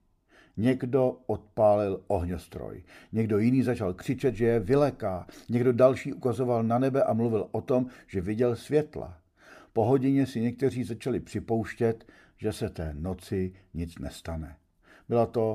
Někdo odpálil ohňostroj, někdo jiný začal křičet, že je vyleká, někdo další ukazoval na nebe a mluvil o tom, že viděl světla. Po hodině si někteří začali připouštět, že se té noci nic nestane. Byla to